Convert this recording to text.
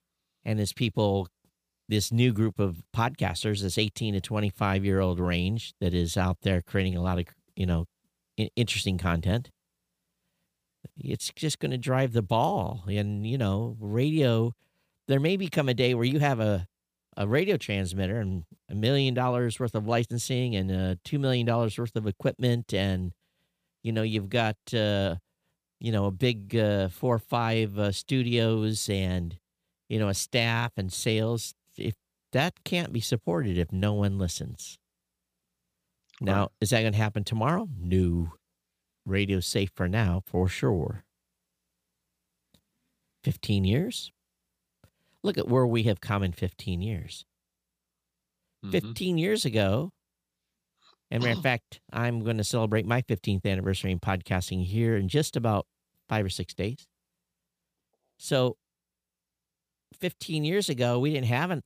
and as people, this new group of podcasters, this eighteen to twenty-five year old range, that is out there creating a lot of you know interesting content, it's just going to drive the ball. And you know, radio, there may become a day where you have a a radio transmitter and a million dollars worth of licensing and a two million dollars worth of equipment, and you know, you've got. uh you know, a big uh, four or five uh, studios and, you know, a staff and sales. If that can't be supported if no one listens. Right. Now, is that going to happen tomorrow? New no. radio safe for now, for sure. 15 years? Look at where we have come in 15 years. Mm-hmm. 15 years ago. And in oh. fact, I'm going to celebrate my 15th anniversary in podcasting here in just about 5 or 6 days. So 15 years ago, we didn't have an,